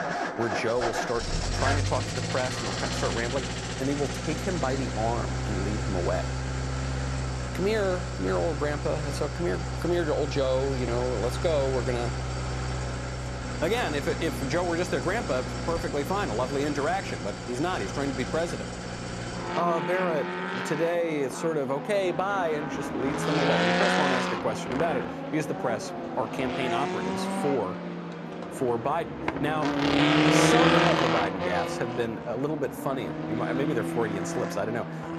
it where Joe will start trying to talk to the press and he'll start rambling and they will take him by the arm and lead him away Like, come here come here old grandpa and so come here come here to old Joe you know let's go we're gonna Again, if, if Joe were just their grandpa, perfectly fine, a lovely interaction, but he's not. He's trying to be president. Uh, Barrett, the, today it's sort of okay, bye, and just leads them away. And the press won't ask a question about it because the press are campaign operatives for, for Biden. Now, some of the Biden gaffes have been a little bit funnier. You might, maybe they're Freudian slips. I don't know.